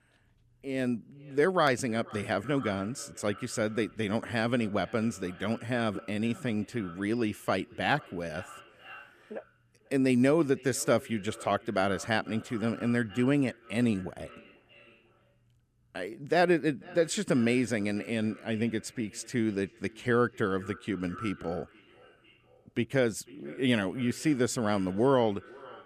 And they're rising up. They have no guns. It's like you said. They they don't have any weapons. They don't have anything to really fight back with. No. And they know that this stuff you just talked about is happening to them, and they're doing it anyway. I, that it, it, that's just amazing, and, and I think it speaks to the the character of the Cuban people, because you know you see this around the world.